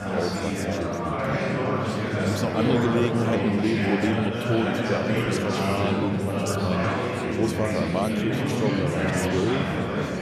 Aufwachsen schon früh kennen. Da gibt's noch andere Gelegenheiten im Leben, wo Leben und Tod sehr einflussreich waren. Irgendwann ist mein Großvater an Magenkrebs verstorben. Da war ich zwölf.